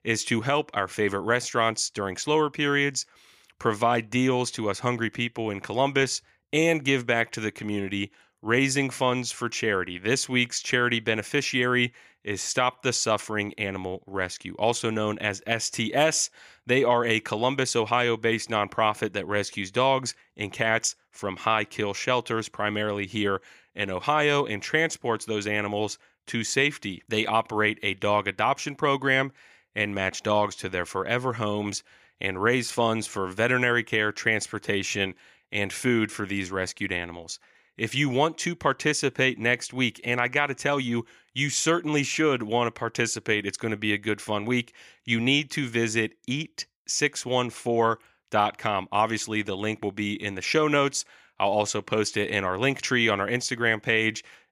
is to help our favorite restaurants during slower periods, provide deals to us hungry people in Columbus, and give back to the community. Raising funds for charity. This week's charity beneficiary is Stop the Suffering Animal Rescue, also known as STS. They are a Columbus, Ohio based nonprofit that rescues dogs and cats from high kill shelters, primarily here in Ohio, and transports those animals to safety. They operate a dog adoption program and match dogs to their forever homes and raise funds for veterinary care, transportation, and food for these rescued animals. If you want to participate next week, and I got to tell you, you certainly should want to participate. It's going to be a good, fun week. You need to visit eat614.com. Obviously, the link will be in the show notes. I'll also post it in our link tree on our Instagram page,